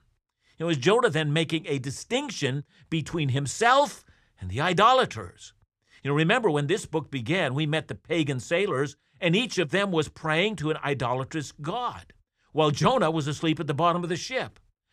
You was know, Jonah then making a distinction between himself and the idolaters? You know, remember when this book began, we met the pagan sailors, and each of them was praying to an idolatrous god while Jonah was asleep at the bottom of the ship.